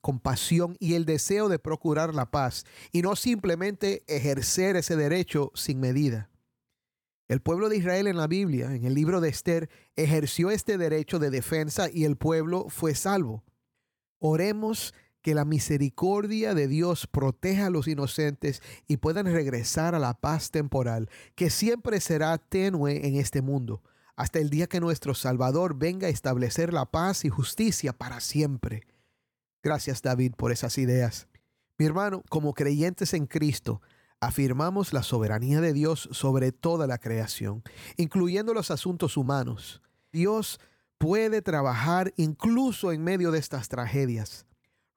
compasión y el deseo de procurar la paz y no simplemente ejercer ese derecho sin medida. El pueblo de Israel en la Biblia, en el libro de Esther, ejerció este derecho de defensa y el pueblo fue salvo. Oremos que la misericordia de Dios proteja a los inocentes y puedan regresar a la paz temporal, que siempre será tenue en este mundo, hasta el día que nuestro Salvador venga a establecer la paz y justicia para siempre. Gracias David por esas ideas. Mi hermano, como creyentes en Cristo, afirmamos la soberanía de Dios sobre toda la creación, incluyendo los asuntos humanos. Dios puede trabajar incluso en medio de estas tragedias.